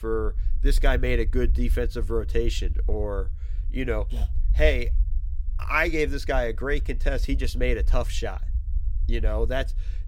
this guy made a good defensive rotation or you know yeah. hey i gave this guy a great contest he just made a tough shot you know that's